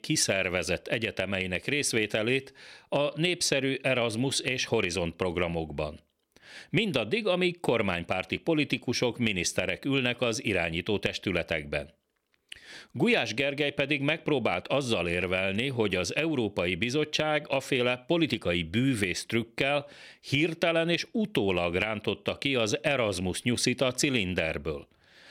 kiszervezett egyetemeinek részvételét a népszerű Erasmus és Horizont programokban. Mindaddig, amíg kormánypárti politikusok, miniszterek ülnek az irányító testületekben. Gulyás Gergely pedig megpróbált azzal érvelni, hogy az Európai Bizottság a féle politikai bűvész trükkkel hirtelen és utólag rántotta ki az Erasmus nyuszit a cilinderből.